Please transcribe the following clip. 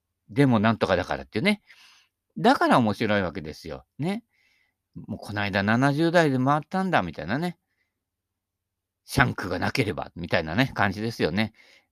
でもなんとかだからっていうね。だから面白いわけですよ。ね。もうこないだ70代で回ったんだ、みたいなね。シャンクがなければ、みたいなね、感じですよね